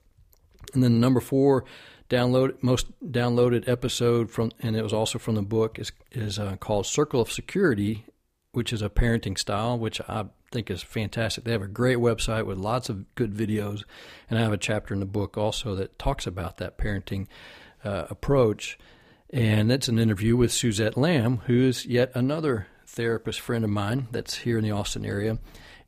And then number four, download most downloaded episode from, and it was also from the book is is uh, called Circle of Security, which is a parenting style which I think is fantastic. They have a great website with lots of good videos, and I have a chapter in the book also that talks about that parenting uh, approach. And it's an interview with Suzette Lamb, who is yet another. Therapist friend of mine that's here in the Austin area,